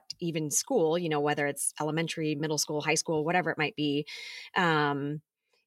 even school, you know, whether it's elementary, middle school, high school, whatever it might be. Um